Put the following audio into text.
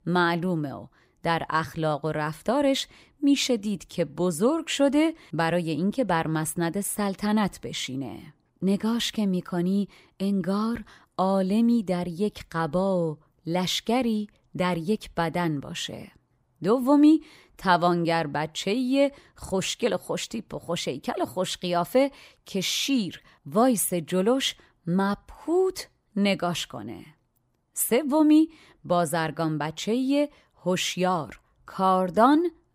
معلومه و در اخلاق و رفتارش میشه دید که بزرگ شده برای اینکه بر مسند سلطنت بشینه نگاش که میکنی انگار عالمی در یک قبا و لشگری در یک بدن باشه دومی توانگر بچه خوشکل خوشگل خوشتیپ و پو خوشیکل خوشقیافه که شیر وایس جلوش مبهوت نگاش کنه سومی بازرگان بچه هوشیار کاردان